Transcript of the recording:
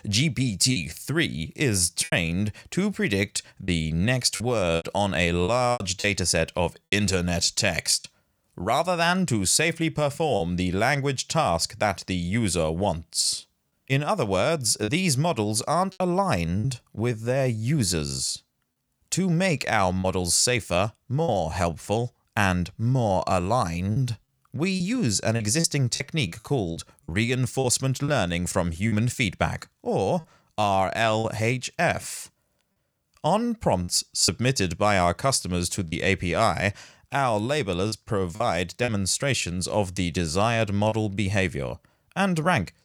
GPT-3 is trained to predict the next word on a large dataset of internet text, rather than to safely perform the language task that the user wants. In other words, these models aren't aligned with their users. To make our models safer, more helpful, and more aligned, we use an existing technique called reinforcement learning from human feedback, or RLHF. On prompts submitted by our customers to the API, our labelers provide demonstrations of the desired model behavior and rank